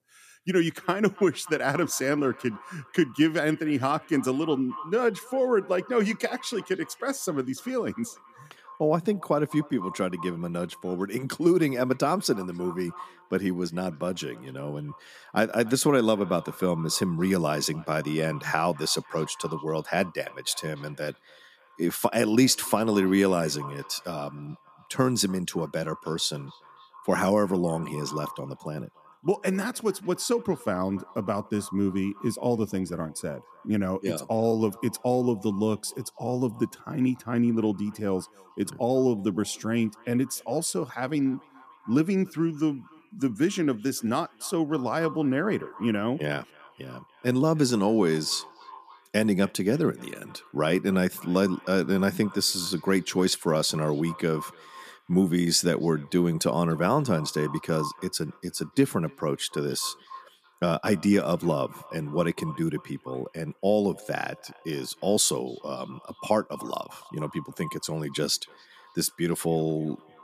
You know, you kind of wish that Adam Sandler could could give Anthony Hopkins a little nudge forward, like, no, you actually could express some of these feelings. Oh, I think quite a few people tried to give him a nudge forward, including Emma Thompson in the movie. But he was not budging, you know. And I, I, this is what I love about the film is him realizing by the end how this approach to the world had damaged him, and that if at least finally realizing it um, turns him into a better person for however long he has left on the planet. Well and that's what's what's so profound about this movie is all the things that aren't said. You know, yeah. it's all of it's all of the looks, it's all of the tiny tiny little details, it's yeah. all of the restraint and it's also having living through the the vision of this not so reliable narrator, you know. Yeah. Yeah. And love isn't always ending up together in the end, right? And I th- uh, and I think this is a great choice for us in our week of movies that we're doing to honor Valentine's Day because it's a it's a different approach to this uh, idea of love and what it can do to people and all of that is also um, a part of love you know people think it's only just this beautiful